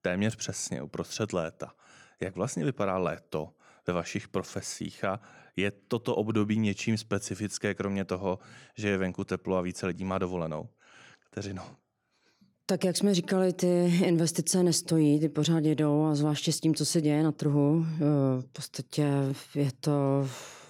téměř přesně uprostřed léta. Jak vlastně vypadá léto ve vašich profesích a je toto období něčím specifické, kromě toho, že je venku teplo a více lidí má dovolenou? Kterýno? Tak jak jsme říkali, ty investice nestojí, ty pořád jedou a zvláště s tím, co se děje na trhu. V podstatě je to,